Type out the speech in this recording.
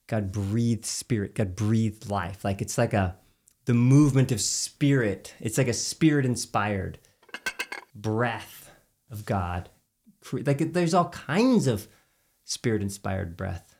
God breathed spirit, God breathed life. Like it's like a the movement of spirit. It's like a spirit-inspired breath of God like, there's all kinds of spirit inspired breath